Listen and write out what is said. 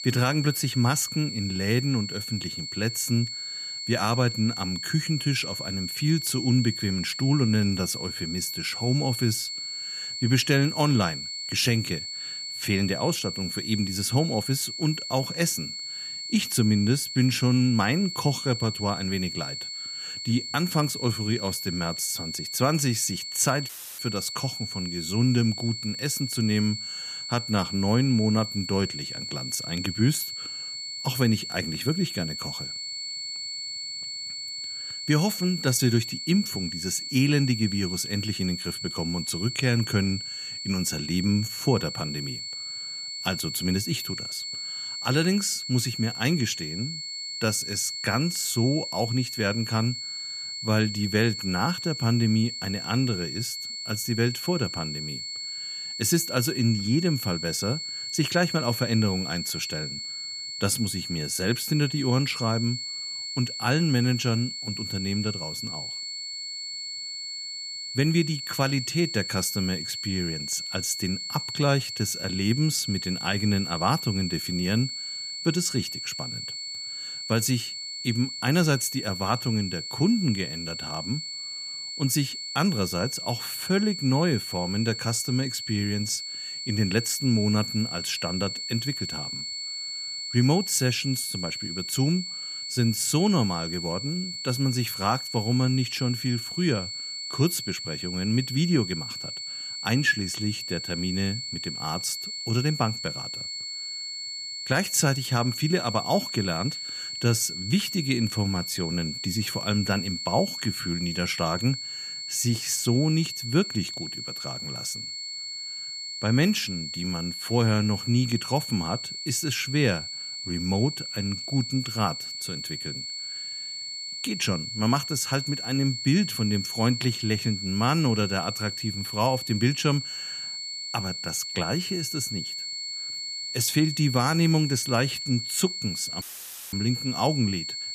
Wir tragen plötzlich Masken in Läden und öffentlichen Plätzen. Wir arbeiten am Küchentisch auf einem viel zu unbequemen Stuhl und nennen das euphemistisch Homeoffice. Wir bestellen online Geschenke, fehlende Ausstattung für eben dieses Homeoffice und auch Essen. Ich zumindest bin schon mein Kochrepertoire ein wenig leid. Die Anfangseuphorie aus dem März 2020, sich Zeit für das Kochen von gesundem, gutem Essen zu nehmen, hat nach neun Monaten deutlich an Glanz eingebüßt, auch wenn ich eigentlich wirklich gerne koche. Wir hoffen, dass wir durch die Impfung dieses elendige Virus endlich in den Griff bekommen und zurückkehren können in unser Leben vor der Pandemie. Also zumindest ich tu das. Allerdings muss ich mir eingestehen, dass es ganz so auch nicht werden kann, weil die Welt nach der Pandemie eine andere ist als die Welt vor der Pandemie. Es ist also in jedem Fall besser, sich gleich mal auf Veränderungen einzustellen. Das muss ich mir selbst hinter die Ohren schreiben und allen Managern und Unternehmen da draußen auch. Wenn wir die Qualität der Customer Experience als den Abgleich des Erlebens mit den eigenen Erwartungen definieren, wird es richtig spannend, weil sich eben einerseits die Erwartungen der Kunden geändert haben und sich andererseits auch völlig neue Formen der Customer Experience in den letzten Monaten als Standard entwickelt haben. Remote Sessions zum Beispiel über Zoom, sind so normal geworden, dass man sich fragt, warum man nicht schon viel früher Kurzbesprechungen mit Video gemacht hat, einschließlich der Termine mit dem Arzt oder dem Bankberater. Gleichzeitig haben viele aber auch gelernt, dass wichtige Informationen, die sich vor allem dann im Bauchgefühl niederschlagen, sich so nicht wirklich gut übertragen lassen. Bei Menschen, die man vorher noch nie getroffen hat, ist es schwer, Remote einen guten Draht zu entwickeln. Geht schon, man macht es halt mit einem Bild von dem freundlich lächelnden Mann oder der attraktiven Frau auf dem Bildschirm, aber das Gleiche ist es nicht. Es fehlt die Wahrnehmung des leichten Zuckens am linken Augenlid,